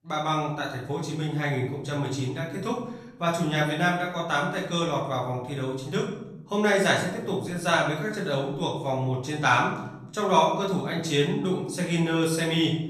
Ba Bang tại thành phố Hồ Chí Minh 2019 đã kết thúc và chủ nhà Việt Nam đã có 8 tay cơ lọt vào vòng thi đấu chính thức. Hôm nay giải sẽ tiếp tục diễn ra với các trận đấu thuộc vòng 1 trên 8, trong đó cơ thủ Anh Chiến đụng Seginer Semi,